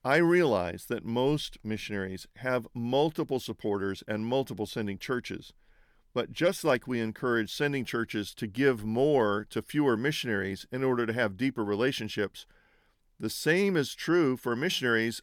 I realize that most missionaries have multiple supporters and multiple sending churches. But just like we encourage sending churches to give more to fewer missionaries in order to have deeper relationships, the same is true for missionaries